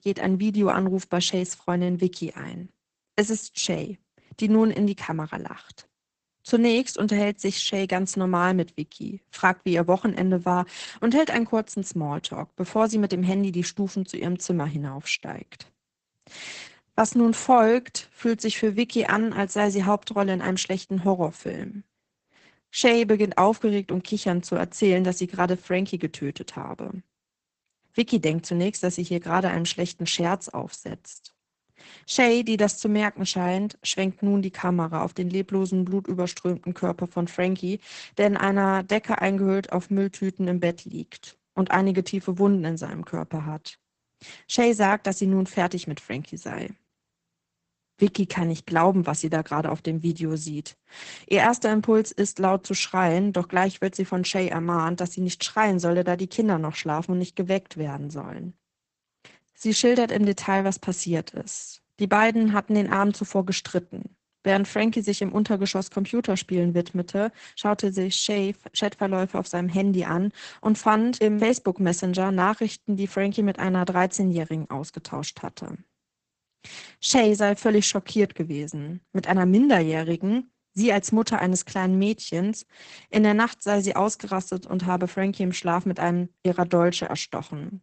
geht ein Videoanruf bei Shays Freundin Vicky ein. Es ist Shay, die nun in die Kamera lacht. Zunächst unterhält sich Shay ganz normal mit Vicky, fragt, wie ihr Wochenende war und hält einen kurzen Smalltalk, bevor sie mit dem Handy die Stufen zu ihrem Zimmer hinaufsteigt. Was nun folgt, fühlt sich für Vicky an, als sei sie Hauptrolle in einem schlechten Horrorfilm. Shay beginnt aufgeregt und kichernd zu erzählen, dass sie gerade Frankie getötet habe. Vicky denkt zunächst, dass sie hier gerade einen schlechten Scherz aufsetzt. Shay, die das zu merken scheint, schwenkt nun die Kamera auf den leblosen, blutüberströmten Körper von Frankie, der in einer Decke eingehüllt auf Mülltüten im Bett liegt und einige tiefe Wunden in seinem Körper hat. Shay sagt, dass sie nun fertig mit Frankie sei. Vicky kann nicht glauben, was sie da gerade auf dem Video sieht. Ihr erster Impuls ist, laut zu schreien, doch gleich wird sie von Shay ermahnt, dass sie nicht schreien solle, da die Kinder noch schlafen und nicht geweckt werden sollen. Sie schildert im Detail, was passiert ist. Die beiden hatten den Abend zuvor gestritten. Während Frankie sich im Untergeschoss Computerspielen widmete, schaute sich Shay F- Chatverläufe auf seinem Handy an und fand im Facebook Messenger Nachrichten, die Frankie mit einer 13-Jährigen ausgetauscht hatte. Shay sei völlig schockiert gewesen. Mit einer Minderjährigen? Sie als Mutter eines kleinen Mädchens. In der Nacht sei sie ausgerastet und habe Frankie im Schlaf mit einem ihrer Dolche erstochen.